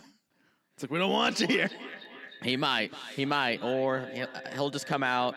It's like, we don't want you here. He might. He might. Or he'll just come out